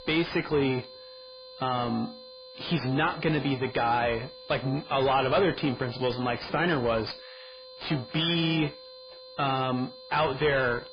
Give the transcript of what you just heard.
basically um, he's not going to be the guy like a lot of other team principals and like Steiner was to be um, out there